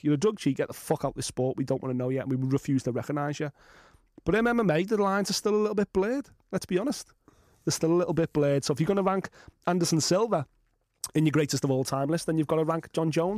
you're a drug cheat, get the fuck out of this sport, we don't want to know yet, and we refuse to recognise you. But in MMA, the lines are still a little bit blurred, let's be honest. They're still a little bit blurred. So, if you're going to rank Anderson Silva in your greatest of all time list, then you've got to rank John